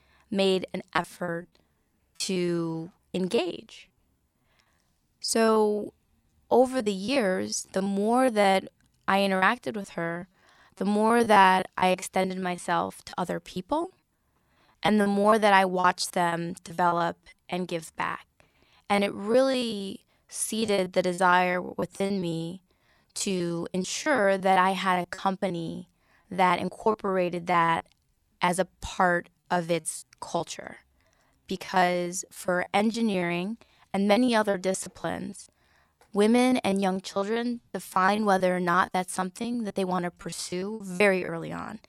made an effort to engage. So over the years, the more that I interacted with her, the more that I extended myself to other people, and the more that I watched them develop and give back. And it really seeded the desire within me to ensure that I had a company that incorporated that as a part of its culture. Because for engineering and many other disciplines, Women and young children define whether or not that's something that they want to pursue very early on.